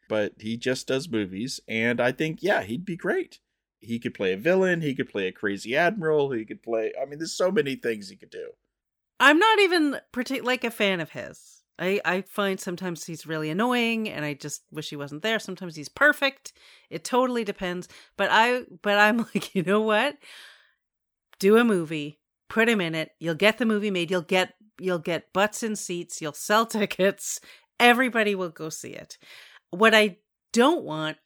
but he just does movies and i think yeah he'd be great he could play a villain he could play a crazy admiral he could play i mean there's so many things he could do i'm not even pretty, like a fan of his I, I find sometimes he's really annoying and i just wish he wasn't there sometimes he's perfect it totally depends but i but i'm like you know what do a movie Put him in it. You'll get the movie made. You'll get you'll get butts and seats. You'll sell tickets. Everybody will go see it. What I don't want,